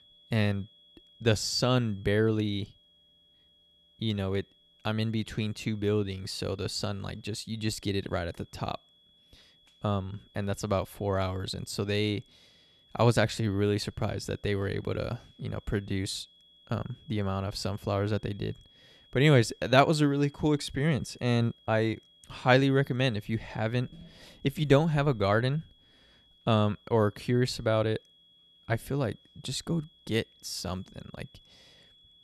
and the sun barely, you know it. I'm in between two buildings, so the sun like just you just get it right at the top. Um, and that's about four hours. And so they, I was actually really surprised that they were able to, you know, produce, um, the amount of sunflowers that they did. But anyways, that was a really cool experience. And I highly recommend if you haven't, if you don't have a garden, um, or are curious about it, I feel like just go get something like,